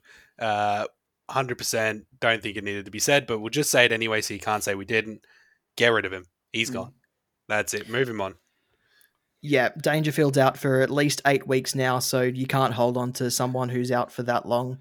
uh, hundred percent. Don't think it needed to be said, but we'll just say it anyway. So you can't say we didn't get rid of him. He's gone. Mm. That's it. Move him on. Yeah, Dangerfield's out for at least eight weeks now, so you can't hold on to someone who's out for that long.